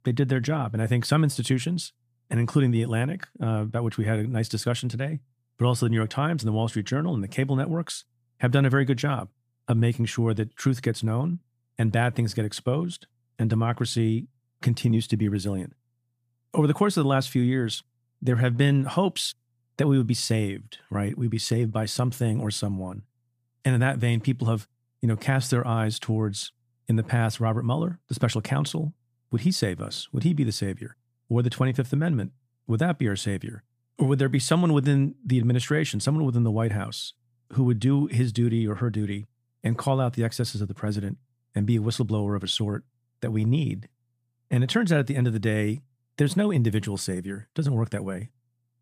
they did their job. And I think some institutions, and including the Atlantic, uh, about which we had a nice discussion today, but also the new york times and the wall street journal and the cable networks have done a very good job of making sure that truth gets known and bad things get exposed and democracy continues to be resilient. over the course of the last few years there have been hopes that we would be saved right we'd be saved by something or someone and in that vein people have you know cast their eyes towards in the past robert mueller the special counsel would he save us would he be the savior or the 25th amendment would that be our savior. Or would there be someone within the administration, someone within the White House, who would do his duty or her duty and call out the excesses of the president and be a whistleblower of a sort that we need? And it turns out at the end of the day, there's no individual savior. It doesn't work that way.